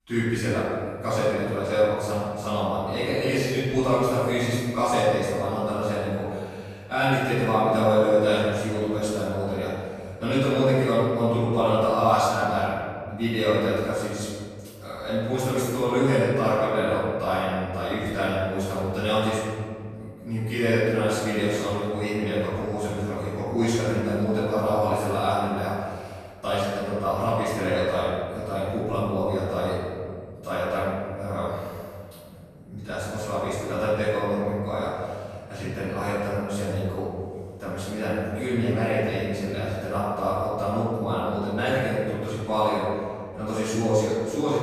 tyyppi siellä kasetilla tulee seuraavaksi sanomaan. Eikä, eikä siis nyt puhuta oikeastaan fyysisesti kaseteista, vaan on tällaisia niin kuin äänitteitä vaan, mitä voi löytää esimerkiksi YouTubesta ja muuten. Ja, no nyt on muutenkin on, on tullut paljon noita ASMR-videoita, jotka siis, en nyt muista mistä tuo lyhenne tarkalleen ottaen tai yhtään, en muista, mutta ne on siis niin kuin kiteytettynä näissä videoissa on joku ihminen, joka puhuu semmoisella joko kuiskaten tai muuten vaan rauhallisella äänellä. Ja tai sitten tota rapistelee jotain, jotain kuplamuovia tai, tai jotain, öö, mitä se voisi jotain tekonurmikkoa, ja, ja sitten aiheuttaa tämmöisiä, niin kuin, tämmöisiä mitä ne on kylmiä väreitä ihmiselle, ja sitten auttaa, auttaa nukkumaan, ja muuten näitäkin on nyt tullut tosi paljon, ja ne on tosi suosio,